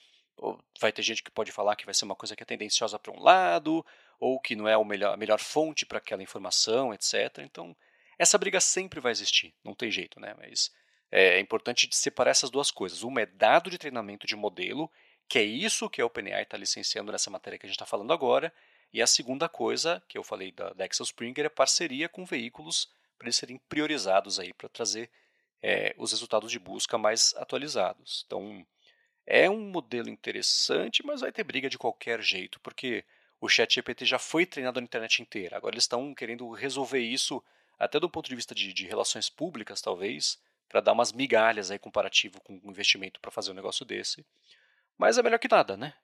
Ou vai ter gente que pode falar que vai ser uma coisa que é tendenciosa para um lado, ou que não é a melhor, a melhor fonte para aquela informação, etc. Então. Essa briga sempre vai existir, não tem jeito, né? Mas é, é importante separar essas duas coisas. Uma é dado de treinamento de modelo, que é isso que a OpenAI está licenciando nessa matéria que a gente está falando agora. E a segunda coisa, que eu falei da Dexel Springer, é parceria com veículos para eles serem priorizados aí, para trazer é, os resultados de busca mais atualizados. Então, é um modelo interessante, mas vai ter briga de qualquer jeito, porque o ChatGPT já foi treinado na internet inteira. Agora eles estão querendo resolver isso até do ponto de vista de, de relações públicas talvez para dar umas migalhas aí comparativo com o um investimento para fazer um negócio desse mas é melhor que nada né